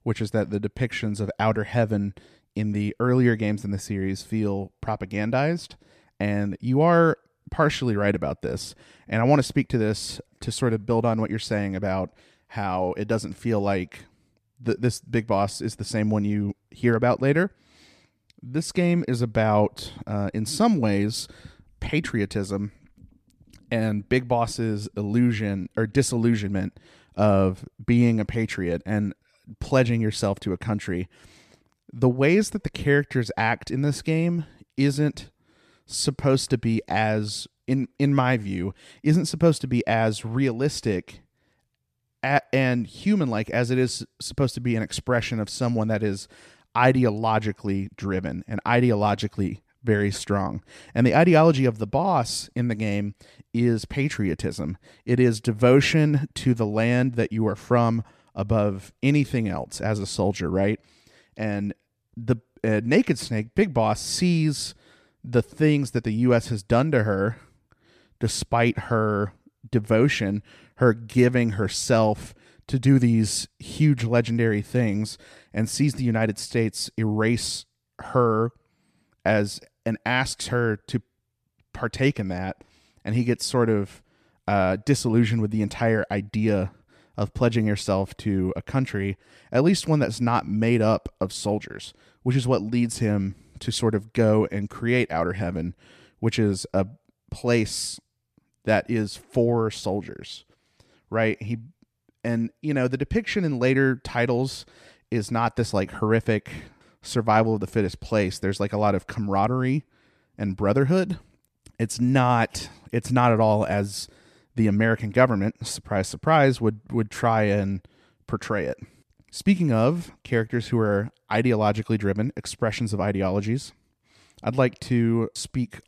which is that the depictions of Outer Heaven in the earlier games in the series feel propagandized. And you are partially right about this. And I want to speak to this to sort of build on what you're saying about how it doesn't feel like th- this Big Boss is the same one you hear about later. This game is about, uh, in some ways, patriotism and Big Boss's illusion or disillusionment of being a patriot and pledging yourself to a country. The ways that the characters act in this game isn't supposed to be as in in my view isn't supposed to be as realistic at, and human like as it is supposed to be an expression of someone that is ideologically driven and ideologically very strong and the ideology of the boss in the game is patriotism it is devotion to the land that you are from above anything else as a soldier right and the uh, naked snake big boss sees the things that the us has done to her despite her devotion her giving herself to do these huge legendary things and sees the united states erase her as and asks her to partake in that and he gets sort of uh, disillusioned with the entire idea of pledging yourself to a country at least one that's not made up of soldiers which is what leads him to sort of go and create outer heaven which is a place that is for soldiers right he and you know the depiction in later titles is not this like horrific survival of the fittest place there's like a lot of camaraderie and brotherhood it's not it's not at all as the american government surprise surprise would would try and portray it Speaking of characters who are ideologically driven expressions of ideologies, I'd like to speak